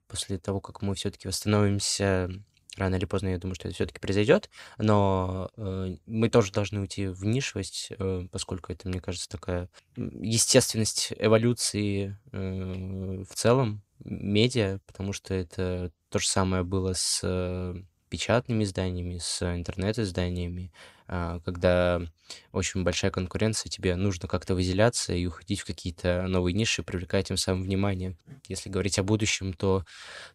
после того, как мы все-таки восстановимся рано или поздно, я думаю, что это все-таки произойдет, но э, мы тоже должны уйти в нишевость, э, поскольку это, мне кажется, такая естественность эволюции э, в целом медиа, потому что это то же самое было с э, печатными изданиями, с интернет-изданиями когда очень большая конкуренция, тебе нужно как-то выделяться и уходить в какие-то новые ниши, привлекать тем самым внимание. Если говорить о будущем, то